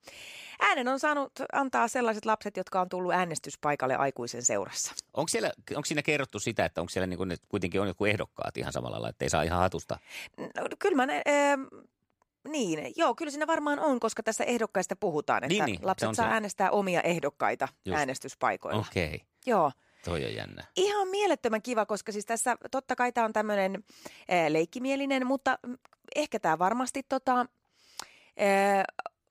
Äänen on saanut antaa sellaiset lapset, jotka on tullut äänestyspaikalle aikuisen seurassa. Onko, siellä, onko siinä kerrottu sitä, että onko siellä niin kuin, että kuitenkin on joku ehdokkaat ihan samalla lailla, että ei saa ihan hatusta? No kyllä ne. Niin. joo, kyllä siinä varmaan on, koska tässä ehdokkaista puhutaan, että Niini, lapset se saa se. äänestää omia ehdokkaita Just. äänestyspaikoilla. Okei. Okay. Joo. Toi on jännä. Ihan mielettömän kiva, koska siis tässä totta kai tämä on tämmöinen ää, leikkimielinen, mutta ehkä tämä varmasti tota, ää,